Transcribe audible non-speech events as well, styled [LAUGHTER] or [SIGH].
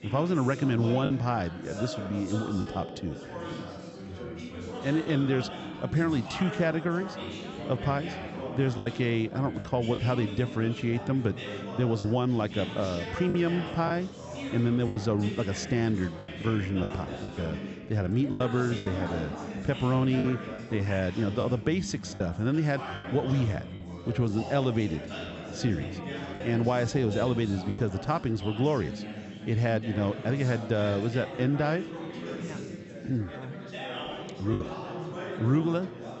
If I was going to recommend one pie, this would be in the top two. And, and there's apparently two categories of pies. There's like a I don't recall what how they differentiate them, but there was one like a, a premium pie, and then there was a like a standard version of pie, like a they had a meat lovers, they had a pepperoni, they had you know the the basic stuff, and then they had what we had, which was an elevated series. And why I say it was elevated is because the toppings were glorious. It had you know I think it had uh was that endive, no arugula, [CLEARS THROAT] arugula, mm-hmm. arugula.